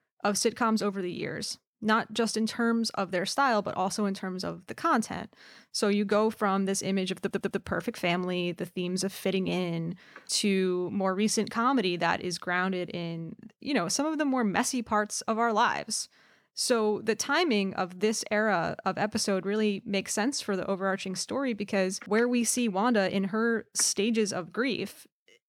of sitcoms over the years. Not just in terms of their style, but also in terms of the content. So you go from this image of the perfect family, the themes of fitting in, to more recent comedy that is grounded in, you know, some of the more messy parts of our lives. So the timing of this era of episode really makes sense for the overarching story because where we see Wanda in her stages of grief.